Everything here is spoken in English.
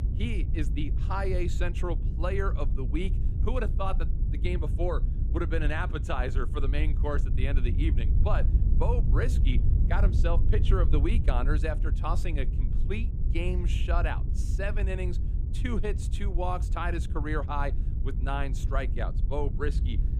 He is the high A central player of the week. Who would have thought that the game before would have been an appetizer for the main course at the end of the evening? But Bo Brisky got himself pitcher of the week honors after tossing a complete game shutout. Seven innings, two hits, two walks, tied his career high with nine strikeouts. Bo Brisky,